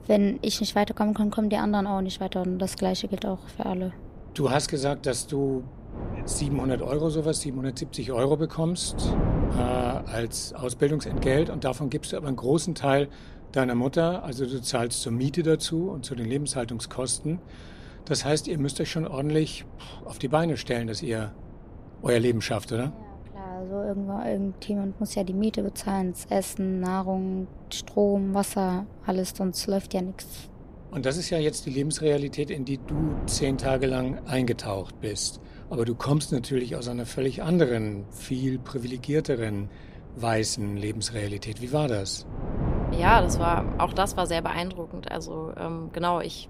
Wenn ich nicht weiterkommen kann, kommen die anderen auch nicht weiter. Und das Gleiche gilt auch für alle. Du hast gesagt, dass du 700 Euro sowas, 770 Euro bekommst äh, als Ausbildungsentgelt und davon gibst du aber einen großen Teil. Deiner Mutter, also du zahlst zur Miete dazu und zu den Lebenshaltungskosten. Das heißt, ihr müsst euch schon ordentlich auf die Beine stellen, dass ihr euer Leben schafft, oder? Ja, klar. Also irgendjemand muss ja die Miete bezahlen, das Essen, Nahrung, Strom, Wasser, alles, sonst läuft ja nichts. Und das ist ja jetzt die Lebensrealität, in die du zehn Tage lang eingetaucht bist. Aber du kommst natürlich aus einer völlig anderen, viel privilegierteren, weißen Lebensrealität. Wie war das? Ja, das war auch das war sehr beeindruckend. Also ähm, genau, ich